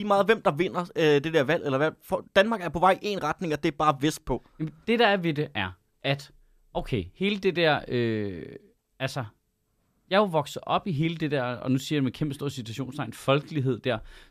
meget, hvem der vinder øh, det der valg. Eller, for Danmark er på vej i en retning, og det er bare vist på. Det der er ved det, er, at okay, hele det der, øh, altså jeg er jo vokset op i hele det der, og nu siger jeg med kæmpe stor situation, så en folkelighed der,